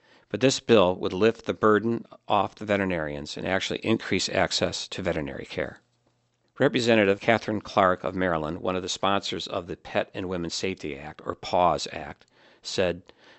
But this bill would lift the burden off the veterinarians and actually increase access to veterinary care. Representative Catherine Clark of Maryland, one of the sponsors of the Pet and Women's Safety Act, or PAWS Act, said